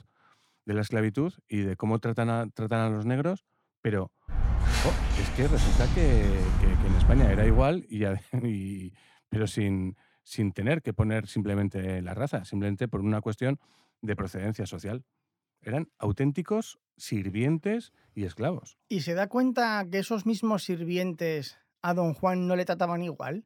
de la esclavitud y de cómo tratan a, tratan a los negros, pero jo, es que resulta que, que, que en España era igual, y, y, pero sin, sin tener que poner simplemente la raza, simplemente por una cuestión de procedencia social. Eran auténticos sirvientes y esclavos. ¿Y se da cuenta que esos mismos sirvientes a don Juan no le trataban igual?